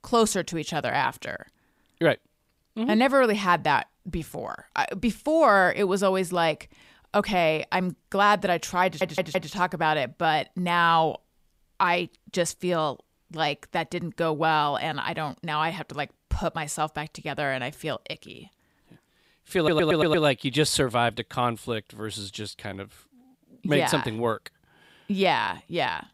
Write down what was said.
closer to each other after You're right mm-hmm. i never really had that before before it was always like Okay, I'm glad that I tried to talk about it, but now I just feel like that didn't go well. And I don't, now I have to like put myself back together and I feel icky. Yeah. I feel like you just survived a conflict versus just kind of made yeah. something work. Yeah, yeah.